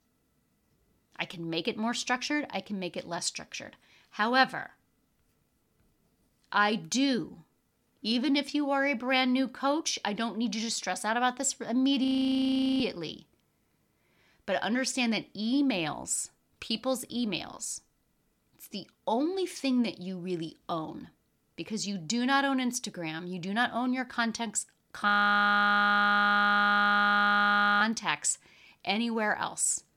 I can make it more structured, I can make it less structured. However, I do, even if you are a brand new coach, I don't need you to stress out about this immediately. But understand that emails. People's emails, it's the only thing that you really own because you do not own Instagram. You do not own your contacts, contacts anywhere else.